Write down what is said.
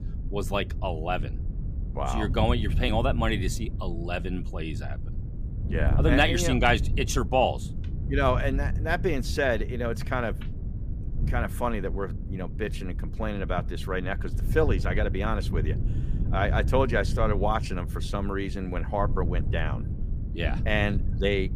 was like eleven. Wow. So you're going, you're paying all that money to see eleven plays happen yeah other than that and, you're you know, seeing guys it's your balls you know and that, and that being said you know it's kind of kind of funny that we're you know bitching and complaining about this right now because the phillies i got to be honest with you I, I told you i started watching them for some reason when harper went down yeah and they